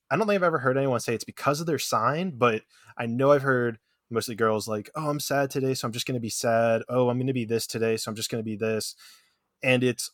I don't think I've ever heard anyone say it's because of their sign, but I know I've heard mostly girls like, Oh, I'm sad today, so I'm just gonna be sad. Oh, I'm gonna be this today, so I'm just gonna be this. And it's